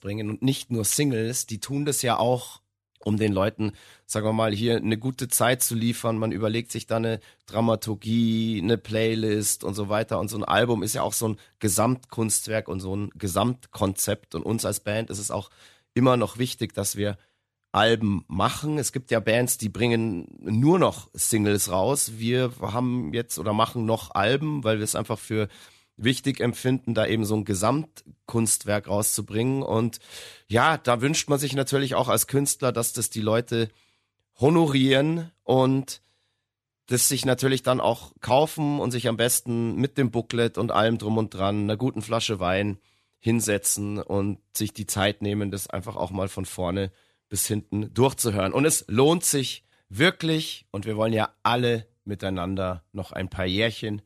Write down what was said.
und nicht nur Singles, die tun das ja auch, um den Leuten, sagen wir mal, hier eine gute Zeit zu liefern. Man überlegt sich da eine Dramaturgie, eine Playlist und so weiter. Und so ein Album ist ja auch so ein Gesamtkunstwerk und so ein Gesamtkonzept. Und uns als Band ist es auch immer noch wichtig, dass wir. Alben machen. Es gibt ja Bands, die bringen nur noch Singles raus. Wir haben jetzt oder machen noch Alben, weil wir es einfach für wichtig empfinden, da eben so ein Gesamtkunstwerk rauszubringen. Und ja, da wünscht man sich natürlich auch als Künstler, dass das die Leute honorieren und das sich natürlich dann auch kaufen und sich am besten mit dem Booklet und allem drum und dran einer guten Flasche Wein hinsetzen und sich die Zeit nehmen, das einfach auch mal von vorne bis hinten durchzuhören. Und es lohnt sich wirklich, und wir wollen ja alle miteinander noch ein paar Jährchen